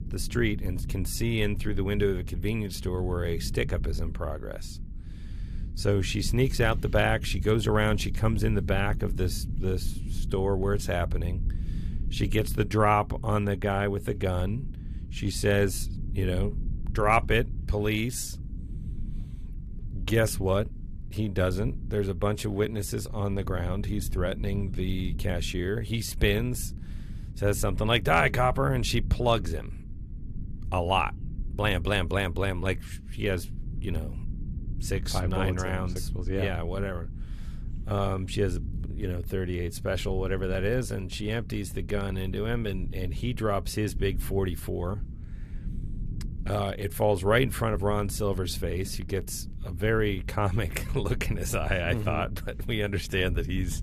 the street and can see in through the window of a convenience store where a stick up is in progress so she sneaks out the back she goes around she comes in the back of this this store where it's happening she gets the drop on the guy with the gun she says you know drop it police guess what he doesn't. There's a bunch of witnesses on the ground. He's threatening the cashier. He spins, says something like, Die, copper. And she plugs him a lot. Blam, blam, blam, blam. Like she has, you know, six, Five nine rounds. Six, yeah. yeah, whatever. Um, she has, you know, 38 special, whatever that is. And she empties the gun into him and, and he drops his big 44. Uh, it falls right in front of Ron Silver's face. He gets a very comic look in his eye, I mm-hmm. thought, but we understand that he's